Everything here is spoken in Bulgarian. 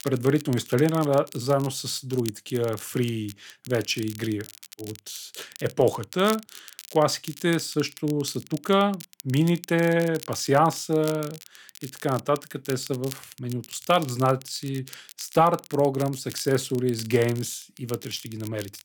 предварително инсталиран заедно с други такива фри вече игри от епохата. Класиките също са тук, Мините, пасианса и така нататък, те са в менюто старт. Знаете си старт програм с аксесори, с геймс и вътре ще ги намерите